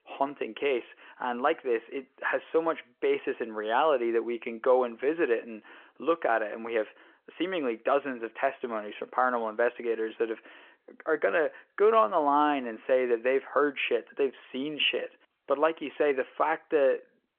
haunting case. And like this, it has so much basis in reality that we can go and visit it and look at it. And we have. Seemingly dozens of testimonies from paranormal investigators that have are gonna go down the line and say that they've heard shit, that they've seen shit. But, like you say, the fact that